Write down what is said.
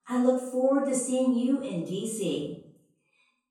I look forward to seeing you in D.C.